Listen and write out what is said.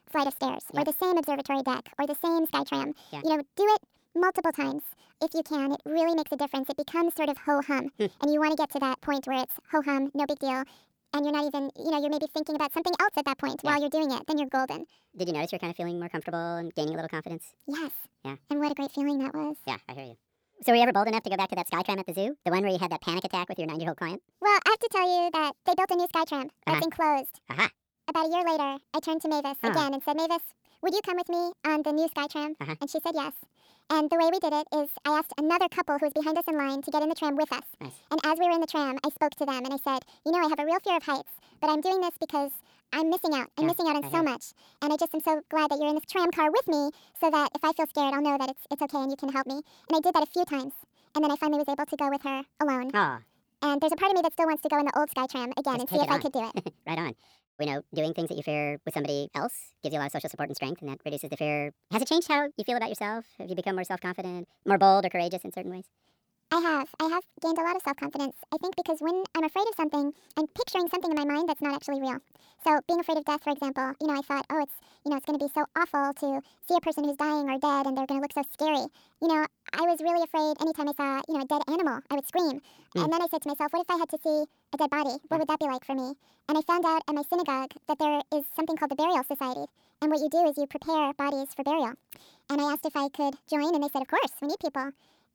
flight of stairs yep. or the same observatory deck or the same sky tram yeah. you know do it multiple times if you can it really makes a difference it becomes sort of ho hum hmm. and you want to get to that point where it's ho hum no big deal and you're not even you know you're maybe thinking about something else at that point yeah. while you're doing it then you're golden did you notice you're kind of feeling more comfortable and gaining a little confidence yes yeah. And what a great feeling that was. Yeah, I hear you. So, were you ever bold enough to go back to that SkyTram at the zoo? The one where you had that panic attack with your nine year old client? Well, I have to tell you that they built a new SkyTram uh-huh. that's enclosed. Uh-huh. About a year later, I turned to Mavis oh. again and said, Mavis, would you come with me on the new SkyTram? Uh-huh. And she said, yes. And the way we did it is, I asked another couple who was behind us in line to get in the tram with us. Nice. And as we were in the tram, I spoke to them and I said, You know, I have a real fear of heights, but I'm doing this because I'm missing out. I'm yeah. missing out on I so hear. much. And I just am so glad that you're in this tram car with me so that if I feel scared, I'll know that it's, it's okay and you can help me. And I did that a few times. And then I finally was able to go with her alone oh. and there's a part of me that still wants to go in the old sky tram again Just and see if i could do it right on we know doing things that you fear with somebody else gives you a lot of social support and strength and that reduces the fear has it changed how you feel about yourself have you become more self-confident more bold or courageous in certain ways i have i have gained a lot of self-confidence i think because when i'm afraid of something I'm picturing something in my mind that's not actually real. So, being afraid of death, for example, you know, I thought, "Oh, it's, you know, it's going to be so awful to see a person who's dying or dead and they're going to look so scary." You know, I was really afraid anytime I saw, you know, a dead animal, I would scream. Mm. And then I said to myself, "What if I had to see a dead body? What yeah. would that be like for me?" And I found out at my synagogue that there is something called the Burial Society. And what you do is you prepare bodies for burial. And I asked if I could join. And they said, Of course, we need people.